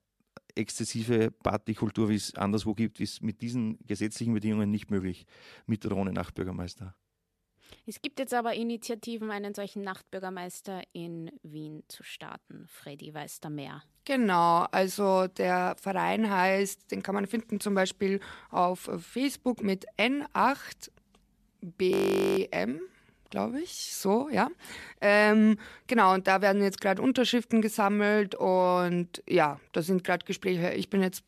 exzessive Partykultur, wie es anderswo gibt, ist mit diesen gesetzlichen Bedingungen nicht möglich. Mit der Drohne es gibt jetzt aber Initiativen, einen solchen Nachtbürgermeister in Wien zu starten. Freddy weiß da mehr. Genau, also der Verein heißt, den kann man finden zum Beispiel auf Facebook mit N8BM glaube ich, so, ja. Ähm, genau, und da werden jetzt gerade Unterschriften gesammelt und ja, da sind gerade Gespräche, ich bin jetzt